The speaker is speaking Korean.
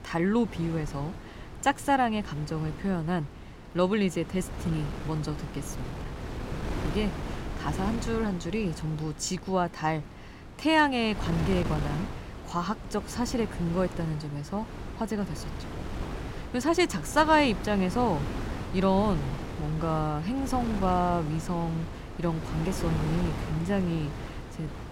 달로 비유해서 짝사랑의 감정을 표현한 러블리즈의 데스티니 먼저 듣겠습니다. 이게 가사 한줄한 한 줄이 전부 지구와 달, 태양의 관계에 관한 과학적 사실에 근거했다는 점에서 화제가 됐었죠. 사실 작사가의 입장에서 이런 뭔가 행성과 위성 이런 관계성이 굉장히